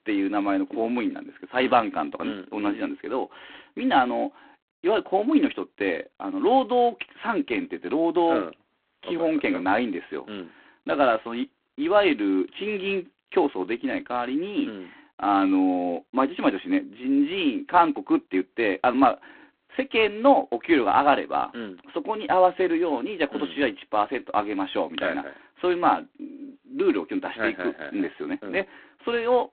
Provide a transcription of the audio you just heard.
ていう名前の公務員なんですけど裁判官とか同じなんですけど、うんうんうん、みんなあのいわゆる公務員の人ってあの労働三権って言って労働基本権がないんですよ,、うんそですようん、だからそのい,いわゆる賃金競争できない代わりに毎年毎年ね人事院韓国って言ってあのまあ世間のお給料が上がれば、うん、そこに合わせるように、じゃあ、今年は1%上げましょうみたいな、うんはいはい、そういう、まあ、ルールを基本出していくんですよね、はいはいはいうん、でそれを